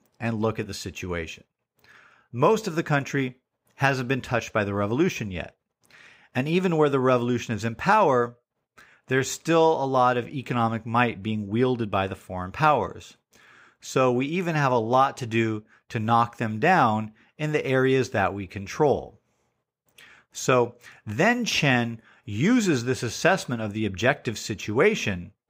and look at the situation. Most of the country hasn't been touched by the revolution yet. And even where the revolution is in power, there's still a lot of economic might being wielded by the foreign powers. So, we even have a lot to do to knock them down in the areas that we control. So, then Chen uses this assessment of the objective situation